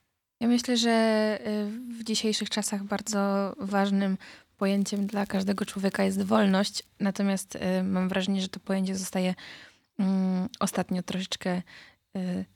Ja myślę, że w dzisiejszych czasach bardzo ważnym pojęciem dla każdego człowieka jest wolność. Natomiast mam wrażenie, że to pojęcie zostaje ostatnio troszeczkę